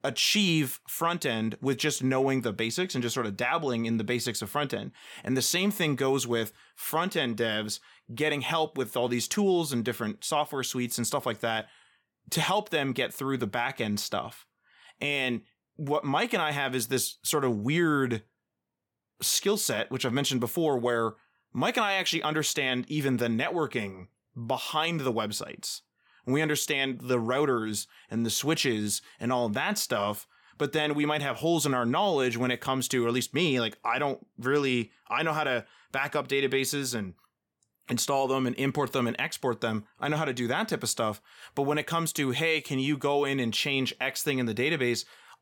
achieve front end with just knowing the basics and just sort of dabbling in the basics of front end. And the same thing goes with front end devs getting help with all these tools and different software suites and stuff like that to help them get through the back end stuff. And what Mike and I have is this sort of weird skill set which i've mentioned before where mike and i actually understand even the networking behind the websites and we understand the routers and the switches and all that stuff but then we might have holes in our knowledge when it comes to or at least me like i don't really i know how to back up databases and install them and import them and export them i know how to do that type of stuff but when it comes to hey can you go in and change x thing in the database